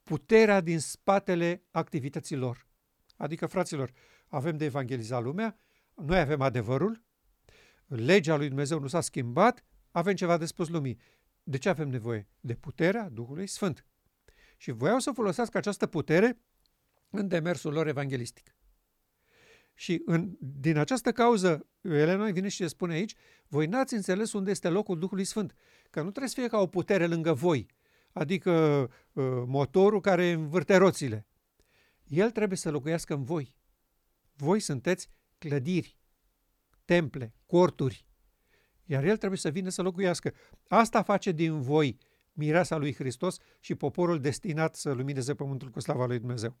puterea din spatele activităților. Adică, fraților, avem de evangeliza lumea, noi avem adevărul legea lui Dumnezeu nu s-a schimbat, avem ceva de spus lumii. De ce avem nevoie? De puterea Duhului Sfânt. Și voiau să folosească această putere în demersul lor evanghelistic. Și în, din această cauză, Elena vine și le spune aici, voi n-ați înțeles unde este locul Duhului Sfânt. Că nu trebuie să fie ca o putere lângă voi, adică motorul care învârte roțile. El trebuie să locuiască în voi. Voi sunteți clădiri temple, corturi, iar el trebuie să vină să locuiască. Asta face din voi mireasa lui Hristos și poporul destinat să lumineze pământul cu slava lui Dumnezeu.